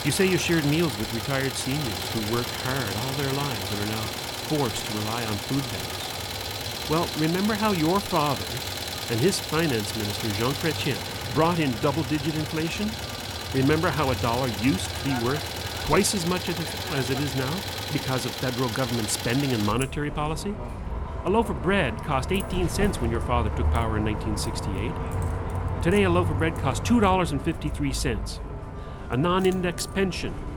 You say you shared meals with retired seniors who worked hard all their lives and are now forced to rely on food banks. Well, remember how your father and his finance minister, Jean Chrétien, brought in double digit inflation? Remember how a dollar used to be worth twice as much as it is now because of federal government spending and monetary policy? A loaf of bread cost 18 cents when your father took power in 1968. Today, a loaf of bread costs $2.53. A non index pension